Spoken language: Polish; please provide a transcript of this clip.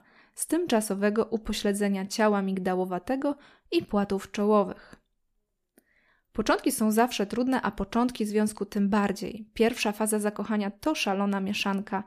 z tymczasowego upośledzenia ciała migdałowatego i płatów czołowych. Początki są zawsze trudne, a początki związku tym bardziej. Pierwsza faza zakochania to szalona mieszanka,